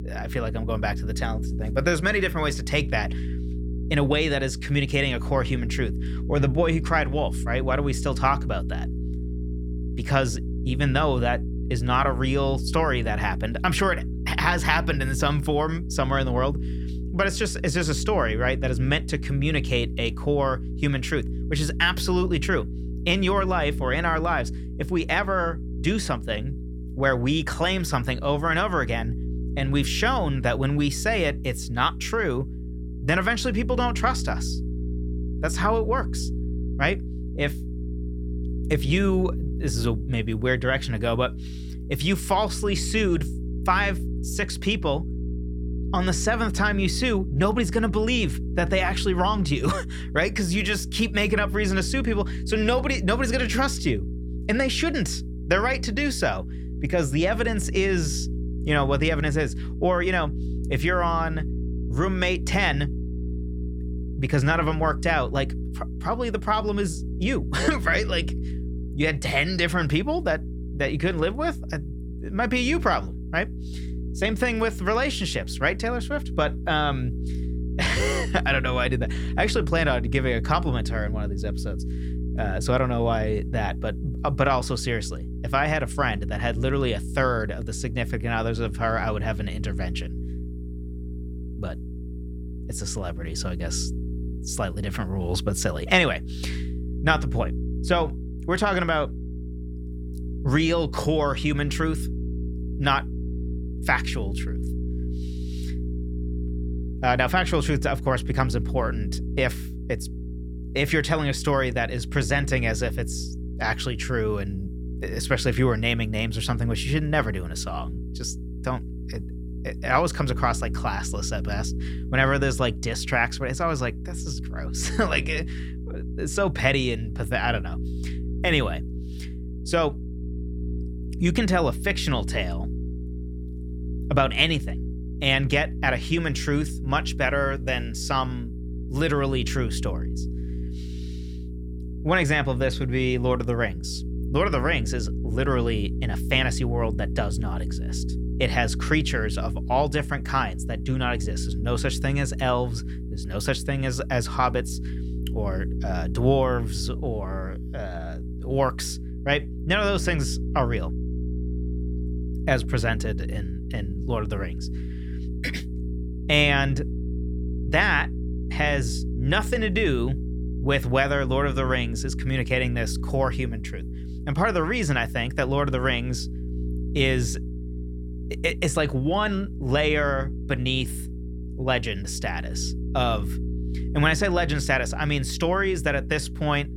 i feel like i'm going back to the talented thing but there's many different ways to take that in a way that is communicating a core human truth or the boy who cried wolf right why do we still talk about that because even though that is not a real story that happened i'm sure it is has happened in some form somewhere in the world but it's just it's just a story right that is meant to communicate a core human truth which is absolutely true in your life or in our lives if we ever do something where we claim something over and over again and we've shown that when we say it it's not true then eventually people don't trust us that's how it works right if if you this is a maybe a weird direction to go but if you falsely sued 5 Six people on the seventh time you sue, nobody's gonna believe that they actually wronged you, right? Because you just keep making up reason to sue people. So nobody nobody's gonna trust you. And they shouldn't. They're right to do so because the evidence is, you know, what the evidence is. Or, you know, if you're on roommate 10 because none of them worked out, like pro- probably the problem is you, right? Like you had 10 different people that that you couldn't live with. It might be a you problem, right? same thing with relationships right taylor swift but um, i don't know why i did that i actually planned on giving a compliment to her in one of these episodes uh, so i don't know why that but but also seriously if i had a friend that had literally a third of the significant others of her i would have an intervention but it's a celebrity so i guess slightly different rules but silly anyway not the point so we're talking about real core human truth not Factual truth. Uh, now, factual truth, of course, becomes important if it's if you're telling a story that is presenting as if it's actually true, and especially if you were naming names or something, which you should never do in a song. Just don't. It, it always comes across like classless at best. Whenever there's like diss tracks, where it's always like this is gross. like it, it's so petty and pathetic. I don't know. Anyway, so you can tell a fictional tale about anything and get at a human truth much better than some literally true stories one example of this would be lord of the rings lord of the rings is literally in a fantasy world that does not exist it has creatures of all different kinds that do not exist there's no such thing as elves there's no such thing as as hobbits or uh, dwarves or uh, orcs right none of those things are real as presented in, in lord of the rings and that has nothing to do with whether lord of the rings is communicating this core human truth and part of the reason i think that lord of the rings is it's like one layer beneath legend status of and when i say legend status i mean stories that at this point